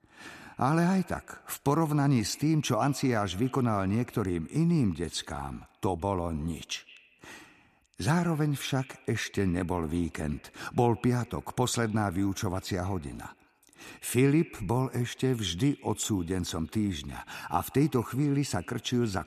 Ale aj tak, v porovnaní s tým, čo Anciáš vykonal niektorým iným deckám, to bolo nič. Zároveň však ešte nebol víkend. Bol piatok, posledná vyučovacia hodina. Filip bol ešte vždy odsúdencom týždňa a v tejto chvíli sa krčil za